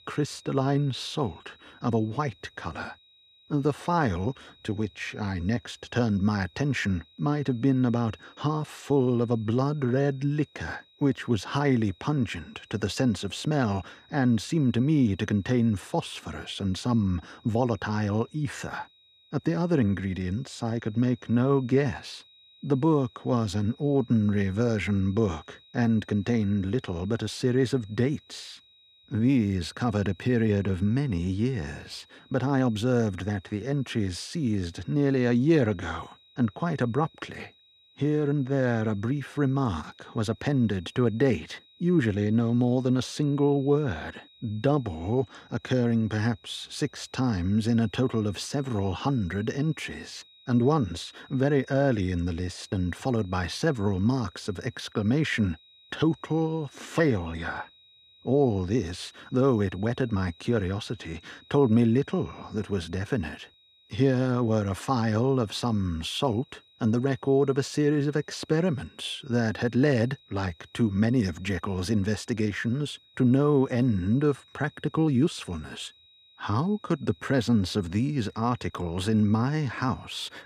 crystalline salt of a white colour. The phial, to which I next turned my attention, might have been about half full of a blood red liquor, which was highly pungent to the sense of smell, and seemed to me to contain phosphorus and some volatile ether. At the other ingredients I could make no guess. The book was an ordinary version book, and contained little but a series of dates. These covered a period of many years, but I observed that the entries ceased nearly a year ago, and quite abruptly. Here and there a brief remark was appended to a date, usually no more than a single word, double occurring perhaps six times in a total of several hundred entries, and once, very early in the list and followed by several marks of exclamation, TOTAL FAILURE. All this, though it whetted my curiosity, told me little that was definite. Here were a file of some salt and the record of a series of experiments that had led, like too many of Jekyll's investigations, to no end of practical usefulness. How could the presence of these articles in my house